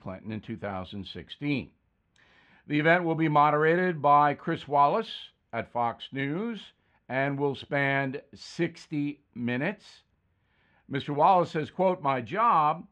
in 2016. The event will be moderated by Chris Wallace at Fox News and will span 60 minutes. Mr. Wallace says, "Quote, my job